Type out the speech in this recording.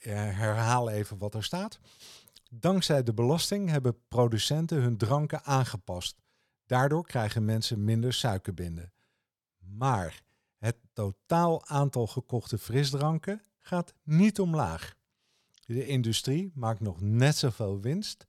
herhaal even wat er staat. Dankzij de belasting hebben producenten hun dranken aangepast. Daardoor krijgen mensen minder suikerbinden. Maar het totaal aantal gekochte frisdranken gaat niet omlaag. De industrie maakt nog net zoveel winst,